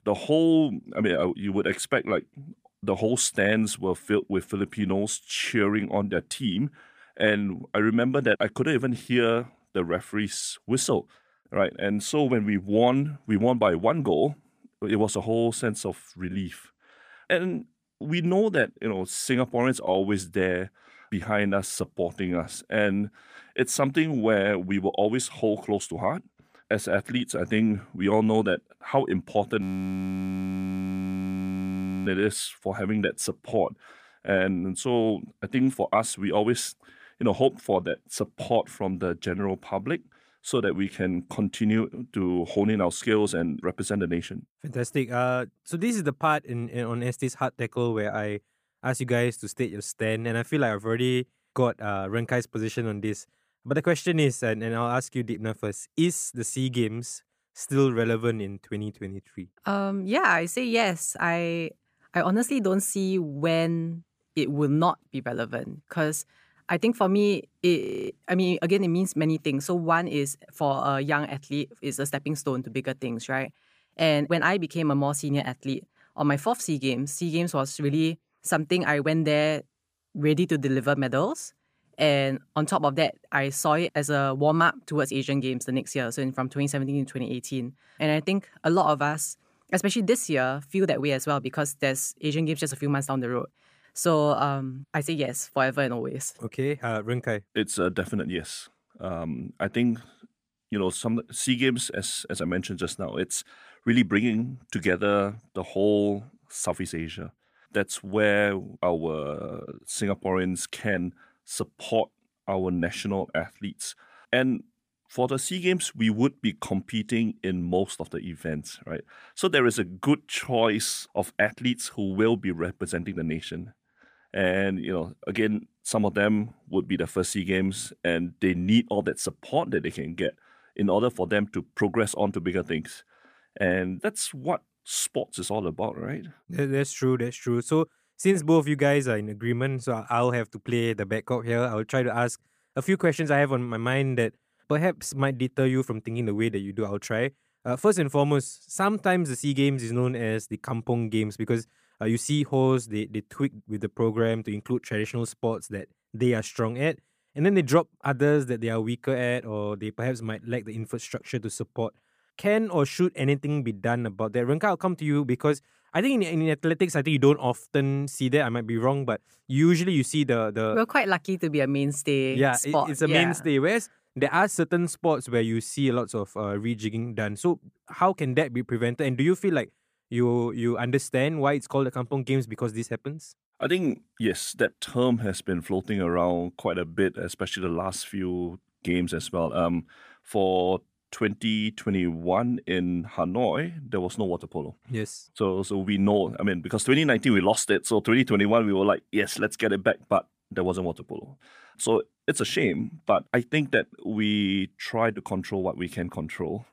the whole I mean you would expect like the whole stands were filled with Filipinos cheering on their team, and I remember that I couldn't even hear the referee's whistle, right? And so when we won, we won by one goal. It was a whole sense of relief, and we know that you know Singaporeans are always there. Behind us, supporting us, and it's something where we will always hold close to heart. As athletes, I think we all know that how important it is for having that support. And so, I think for us, we always, you know, hope for that support from the general public so that we can continue to hone in our skills and represent the nation. Fantastic. Uh, so this is the part in, in on ST's heart tackle where I ask you guys to state your stand, and I feel like I've already got uh, Renkai's position on this. But the question is, and, and I'll ask you, Deepna, first is the Sea Games still relevant in 2023? Um, yeah, I say yes. I, I honestly don't see when it will not be relevant. Because I think for me, it, I mean, again, it means many things. So one is for a young athlete, it's a stepping stone to bigger things, right? And when I became a more senior athlete on my fourth Sea Games, Sea Games was really something I went there ready to deliver medals. And on top of that, I saw it as a warm-up towards Asian Games the next year. So in, from 2017 to 2018, and I think a lot of us, especially this year, feel that way as well because there's Asian Games just a few months down the road. So um, I say yes, forever and always. Okay, uh, Rinkai, it's a definite yes. Um, I think you know some Sea Games, as as I mentioned just now, it's really bringing together the whole Southeast Asia. That's where our Singaporeans can support our national athletes and for the sea games we would be competing in most of the events right so there is a good choice of athletes who will be representing the nation and you know again some of them would be the first sea games and they need all that support that they can get in order for them to progress on to bigger things and that's what sports is all about right that's true that's true so since both of you guys are in agreement, so I'll have to play the backup here. I'll try to ask a few questions I have on my mind that perhaps might deter you from thinking the way that you do. I'll try. Uh, first and foremost, sometimes the SEA Games is known as the Kampong Games because uh, you see hosts they they tweak with the program to include traditional sports that they are strong at, and then they drop others that they are weaker at, or they perhaps might lack the infrastructure to support. Can or should anything be done about that? Renka, I'll come to you because I think in, in, in athletics, I think you don't often see that. I might be wrong, but usually you see the the. We're quite lucky to be a mainstay. Yeah, spot. It, it's a yeah. mainstay. Whereas there are certain sports where you see lots of uh, rejigging done. So how can that be prevented? And do you feel like you you understand why it's called the Kampong Games because this happens? I think yes, that term has been floating around quite a bit, especially the last few games as well. Um, for. 2021 in Hanoi, there was no water polo. Yes. So so we know, I mean, because twenty nineteen we lost it. So twenty twenty-one we were like, yes, let's get it back, but there wasn't water polo. So it's a shame. But I think that we try to control what we can control.